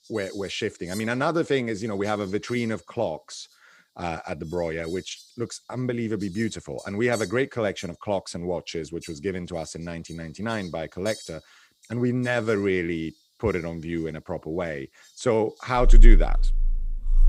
we're, we're shifting i mean another thing is you know we have a vitrine of clocks uh, at the broyer which looks unbelievably beautiful and we have a great collection of clocks and watches which was given to us in 1999 by a collector and we never really put it on view in a proper way so how to do that